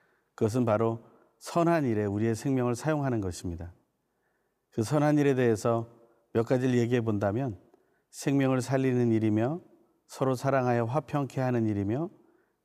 바로 선한 일에 우리의 생명을 사용하는 것입니다. 그 선한 일에 대해서 몇 가지를 얘기해 본다면 생명을 살리는 일이며 서로 사랑하여 화평케 하는 일이며